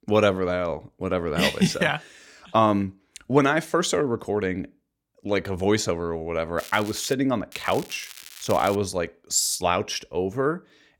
whatever the hell, whatever the hell they said. yeah. um, when I first started recording like a voiceover or whatever. I was sitting on the couch. So I was like slouched over.